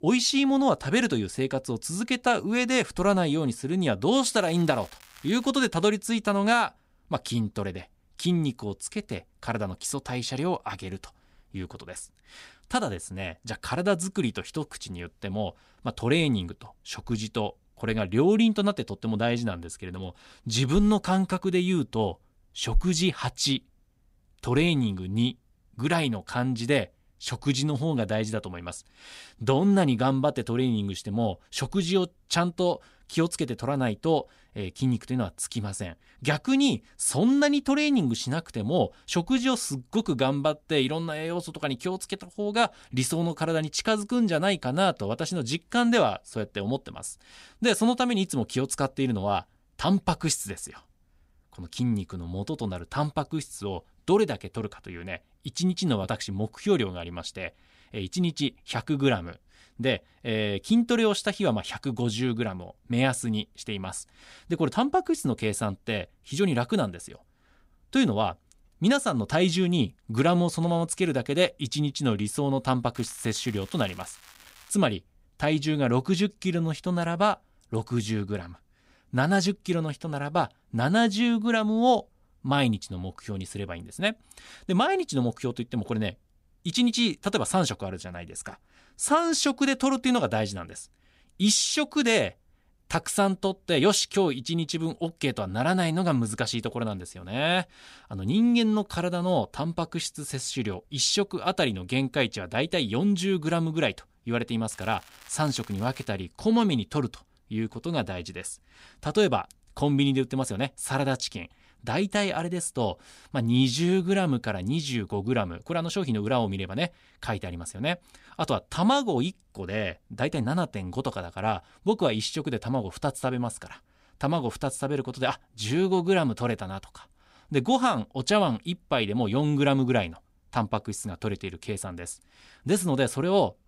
美味しいものは食べるという生活を続けた上で太らないようにするにはどうしたらいいんだろうと。いうことで、たどり着いたのが、まあ、筋トレで筋肉をつけて体の基礎代謝量を上げるということです。ただですね、じゃあ体作りと一口に言っても、まあ、トレーニングと食事と、これが両輪となってとっても大事なんですけれども、自分の感覚で言うと、食事8、トレーニング2ぐらいの感じで、食事の方が大事だと思います。どんなに頑張ってトレーニングしても、食事をちゃんと気をつけて取らないと、えー、筋肉というのはつきません。逆に、そんなにトレーニングしなくても、食事をすっごく頑張って、いろんな栄養素とかに気をつけた方が、理想の体に近づくんじゃないかなと、私の実感では、そうやって思ってます。で、そのためにいつも気を使っているのは、タンパク質ですよ。この筋肉の元となるタンパク質を、どれだけ取るかというね、一日の私目標量がありまして、え、一日 100g。で、えー、筋トレをした日はま、150g を目安にしています。で、これ、タンパク質の計算って非常に楽なんですよ。というのは、皆さんの体重にグラムをそのままつけるだけで、一日の理想のタンパク質摂取量となります。つまり、体重が 60kg の人ならば 60g。70kg の人ならば 70g を毎日の目標にすればいいんですね。で、毎日の目標といってもこれね、一日、例えば三食あるじゃないですか。三食で取るっていうのが大事なんです。一食で、たくさん取って、よし、今日一日分 OK とはならないのが難しいところなんですよね。あの、人間の体のタンパク質摂取量、一食あたりの限界値はだいたい40グラムぐらいと言われていますから、三食に分けたり、こまめに取るということが大事です。例えば、コンビニで売ってますよね。サラダチキン。だいたいあれですと、ま、2 0ムから2 5ムこれあの商品の裏を見ればね、書いてありますよね。あとは卵1個で、だいい七7.5とかだから、僕は1食で卵2つ食べますから。卵2つ食べることで、あ、1 5ム取れたなとか。で、ご飯、お茶碗1杯でも4ムぐらいのタンパク質が取れている計算です。ですので、それを